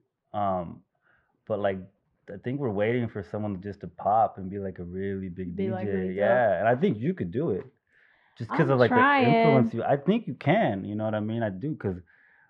But like, I think we're waiting for someone just to pop and be like a really big DJ. Yeah. And I think you could do it just because of like the influence you. I think you can. You know what I mean? I do.